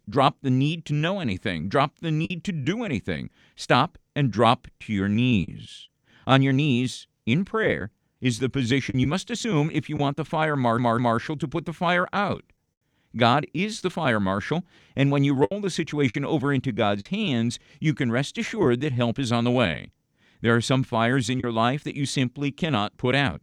drop the need to know anything, drop the need to do anything. Stop and drop to your knees. On your knees, in prayer, is the position you must assume if you want the fire marshal to put the fire out. God is the fire marshal, and when you roll the situation over into God's hands, you can rest assured that help is on the way. There are some fires in your life that you simply cannot put